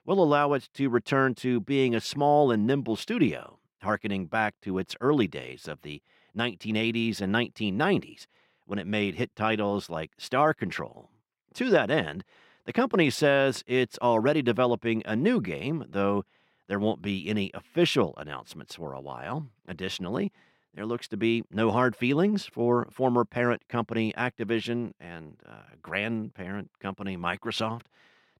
will allow it to return to being a small and nimble studio. Harkening back to its early days of the 1980s and 1990s, when it made hit titles like Star Control. To that end, the company says it's already developing a new game, though there won't be any official announcements for a while. Additionally, there looks to be no hard feelings for former parent company Activision and uh, grandparent company Microsoft.